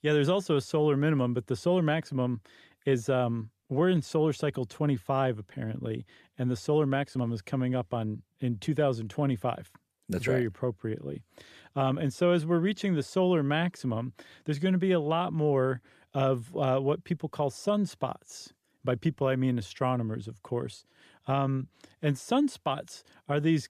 yeah there 's also a solar minimum, but the solar maximum is um we're in solar cycle twenty-five apparently, and the solar maximum is coming up on in two thousand twenty-five. That's very right, very appropriately. Um, and so, as we're reaching the solar maximum, there's going to be a lot more of uh, what people call sunspots. By people, I mean astronomers, of course. Um, and sunspots are these